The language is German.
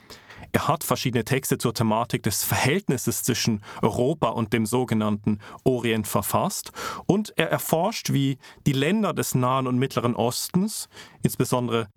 er hat verschiedene texte zur thematik des verhältnisses zwischen europa und dem sogenannten orient verfasst und er erforscht wie die länder des nahen und mittleren ostens insbesondere